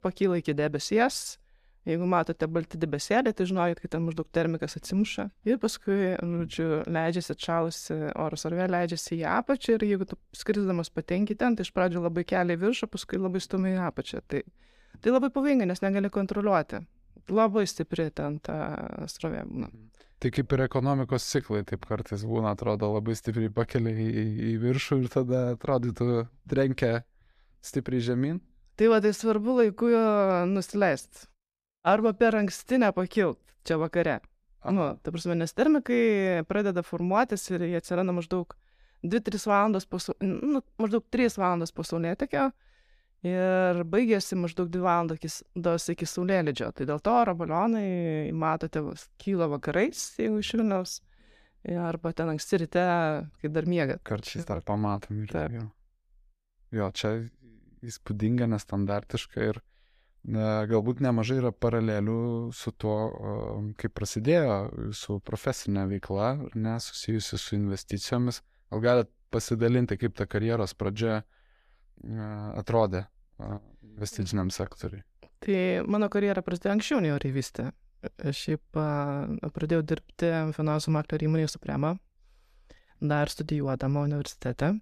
pakyla iki debesies. Jeigu matote baltį debesėlį, tai žinojit, kad ten maždaug termikas atsipūša ir paskui nu, džiu, leidžiasi, atšausi, oro srovė leidžiasi į apačią ir jeigu tu skridamas patenkit ant, tai iš pradžio labai keliai viršų, paskui labai stumi į apačią. Tai, tai labai pavinga, nes negali kontroliuoti. Labai stipri ten tą ta strovę. Tai kaip ir ekonomikos ciklai, taip kartais būna, atrodo labai stipriai pakeliai į, į viršų ir tada atrodytų drebę stipriai žemyn. Tai va, tai svarbu laiku nuslėst. Arba per ankstinę pakilti čia vakare. Taip, mes mes termikai pradeda formuotis ir jie atsiranda maždaug 2-3 valandos po nu, sunetekio ir baigėsi maždaug 2 valandos iki sunelidžio. Tai dėl to rabolionai, matote, kyla vakariais, jeigu išrinos. Arba ten anksti ryte, kai dar miega. Karčys dar pamatom ir taip jau. Jo. jo, čia įspūdinga, nestandartiška ir... Galbūt nemažai yra paralelių su tuo, kaip prasidėjo jūsų profesinė veikla ir nesusijusiu su investicijomis. Gal galite pasidalinti, kaip ta karjeros pradžia atrodė investicijomis sektoriui. Tai mano karjera prasidėjo anksčiau nei visi. Aš, pa... Aš pradėjau dirbti finansų makler įmonėje supręma. Dar studijuoju Adama universitete.